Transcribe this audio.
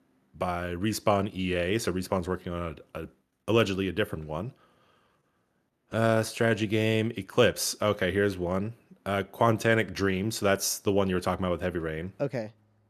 by Respawn EA. So Respawn's working on a, a, allegedly a different one. Uh, strategy game Eclipse. Okay, here's one. Uh, Quantanic Dream. So that's the one you were talking about with Heavy Rain. Okay. Uh,